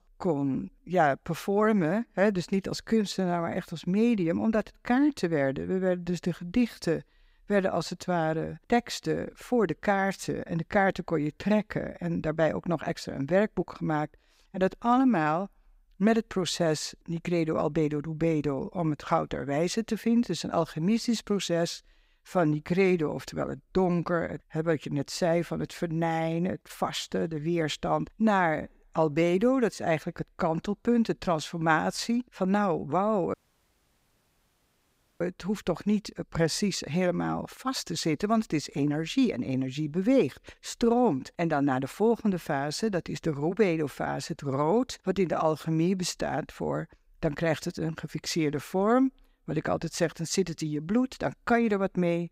kon ja, performen. He, dus niet als kunstenaar, maar echt als medium. Omdat het kaarten werden. We werden. Dus de gedichten werden als het ware teksten voor de kaarten. En de kaarten kon je trekken. En daarbij ook nog extra een werkboek gemaakt. En dat allemaal met het proces nigredo albedo rubedo om het goud er wijze te vinden, dus een alchemistisch proces van nigredo oftewel het donker, het wat je net zei van het vernijnen, het vaste, de weerstand, naar albedo dat is eigenlijk het kantelpunt, de transformatie van nou wauw, het hoeft toch niet precies helemaal vast te zitten, want het is energie en energie beweegt, stroomt en dan naar de volgende fase, dat is de rubedo fase, het rood wat in de alchemie bestaat voor dan krijgt het een gefixeerde vorm. Wat ik altijd zeg: dan zit het in je bloed, dan kan je er wat mee.